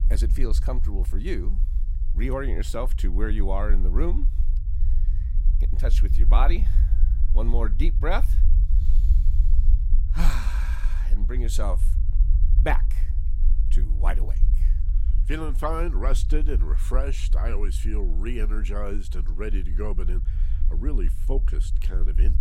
as it feels comfortable for you reorient yourself to where you are in the room get in touch with your body one more deep breath and bring yourself back to wide awake. feeling fine rested and refreshed i always feel re energized and ready to go but in. A really focused, kind of